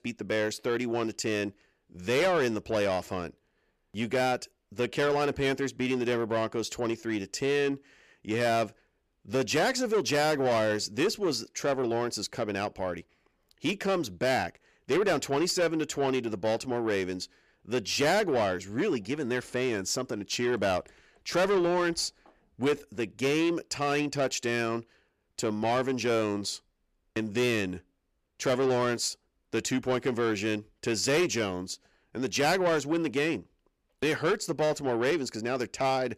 beat the bears 31 to 10. they are in the playoff hunt. you got the carolina panthers beating the denver broncos 23 to 10. you have the jacksonville jaguars. this was trevor lawrence's coming out party. he comes back they were down 27 to 20 to the baltimore ravens the jaguars really giving their fans something to cheer about trevor lawrence with the game tying touchdown to marvin jones and then trevor lawrence the two point conversion to zay jones and the jaguars win the game it hurts the baltimore ravens because now they're tied